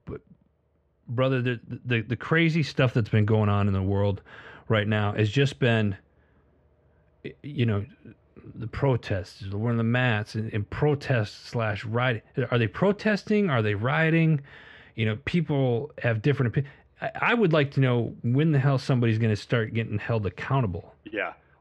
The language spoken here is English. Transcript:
But brother, the, the the crazy stuff that's been going on in the world right now has just been. You know, the protests, the one of the mats, in protest slash riot. Are they protesting? Are they rioting? You know, people have different opinions. I would like to know when the hell somebody's gonna start getting held accountable. Yeah.